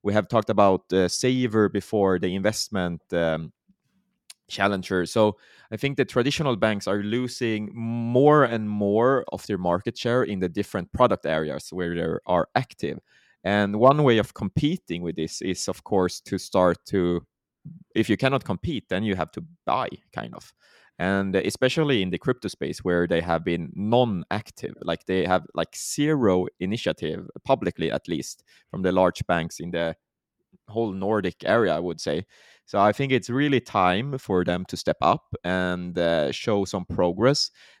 we have talked about uh, saver before the investment um, challenger so i think the traditional banks are losing more and more of their market share in the different product areas where they are active and one way of competing with this is of course to start to if you cannot compete then you have to buy kind of and especially in the crypto space where they have been non active like they have like zero initiative publicly at least from the large banks in the Whole Nordic area, I would say. So I think it's really time for them to step up and uh, show some progress.